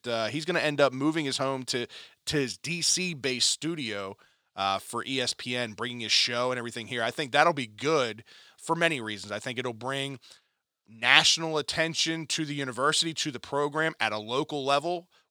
uh, he's going to end up moving his home to to his D.C. based studio uh, for ESPN, bringing his show and everything here. I think that'll be good for many reasons. I think it'll bring. National attention to the university, to the program at a local level.